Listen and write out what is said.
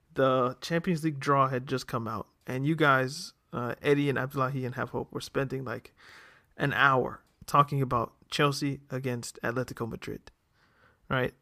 The Champions League draw had just come out and you guys uh, Eddie and Abdulahi and have hope were spending like an hour talking about Chelsea against Atletico Madrid. Right?